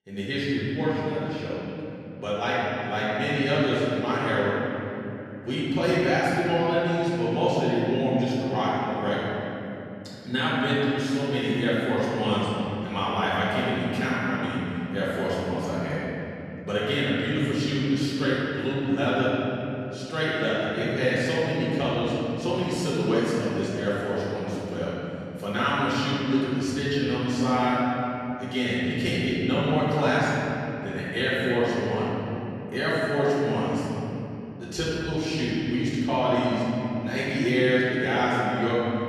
in the history portion of the show. But like, like many others in my era, we play basketball in these, but mostly they warm just to rock on the regular. Now I've been through so many Air Force Ones mm-hmm. in my life; I can't even count how many Air Force Ones I had. But again, a beautiful shoe, the straight blue leather. Straight leather, they've had so many colors, so many silhouettes of this Air Force One as well. Phenomenal shoe. Look at the stitching on the side again. You can't get no more classic than the Air Force One. Air Force Ones, the typical shoe we used to call these Nike Airs. The guys in New York